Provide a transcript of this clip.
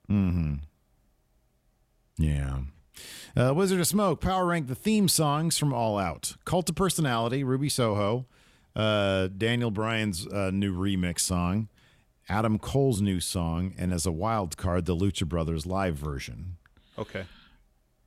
Mm-hmm. Yeah. Uh, Wizard of Smoke power rank the theme songs from All Out, Cult of Personality, Ruby Soho, uh, Daniel Bryan's uh, new remix song, Adam Cole's new song, and as a wild card, The Lucha Brothers live version. Okay.